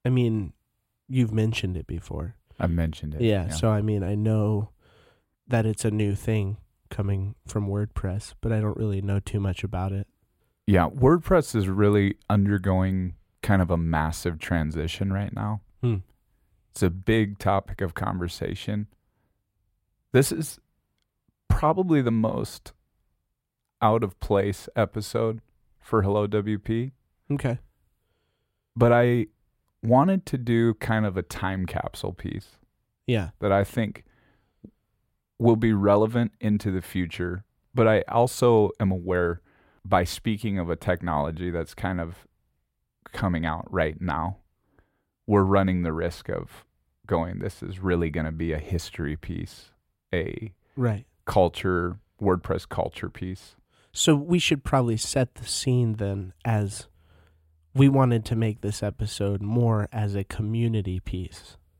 I mean, you've mentioned it before. I've mentioned it. Yeah, yeah. So, I mean, I know that it's a new thing coming from WordPress, but I don't really know too much about it yeah WordPress is really undergoing kind of a massive transition right now. Hmm. It's a big topic of conversation. This is probably the most out of place episode for hello w p okay, but I wanted to do kind of a time capsule piece, yeah that I think will be relevant into the future, but I also am aware by speaking of a technology that's kind of coming out right now we're running the risk of going this is really going to be a history piece a right culture wordpress culture piece so we should probably set the scene then as we wanted to make this episode more as a community piece